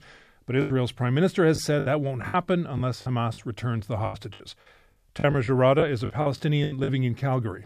but Israel's prime minister has said that won't happen unless Hamas returns the hostages. Tamer Jarada is a Palestinian living in Calgary.